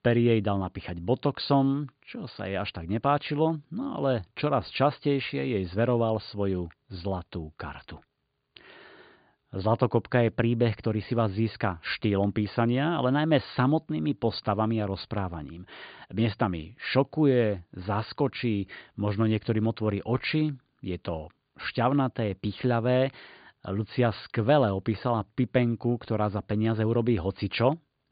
Peri jej dal napíchať botoxom, čo sa jej až tak nepáčilo, no ale čoraz častejšie jej zveroval svoju zlatú kartu. Zlatokopka je príbeh, ktorý si vás získa štýlom písania, ale najmä samotnými postavami a rozprávaním. Miestami šokuje, zaskočí, možno niektorým otvorí oči, je to šťavnaté, pichľavé. Lucia skvele opísala pipenku, ktorá za peniaze urobí hocičo.